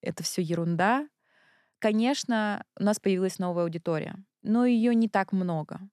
это все ерунда. Конечно, у нас появилась новая аудитория, но ее не так много.